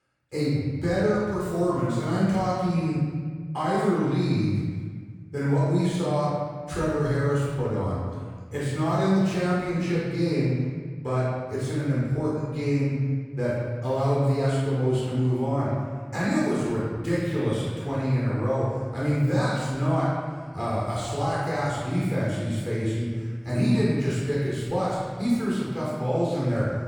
a better performance and I'm talking either league than what we saw Trevor Harris put on. It's not in the championship game, but it's in an important game that allowed the Eskimos to move on. And it was ridiculous at 20 in a row. I mean, that's not uh, a slack ass defense he's facing. And he didn't just pick his spots, he threw some tough balls in there.